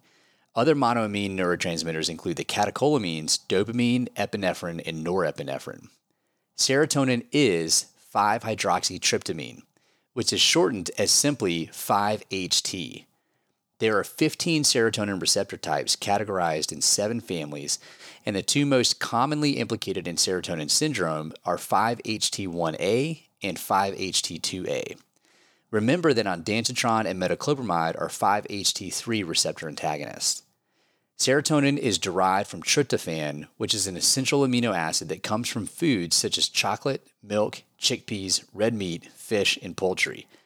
Other monoamine neurotransmitters include the catecholamines, dopamine, epinephrine, and norepinephrine. Serotonin is 5-hydroxytryptamine, which is shortened as simply 5-HT. There are 15 serotonin receptor types categorized in seven families and the two most commonly implicated in serotonin syndrome are 5-ht1a and 5-ht2a remember that on and metoclopramide are 5-ht3 receptor antagonists serotonin is derived from tryptophan which is an essential amino acid that comes from foods such as chocolate milk chickpeas red meat fish and poultry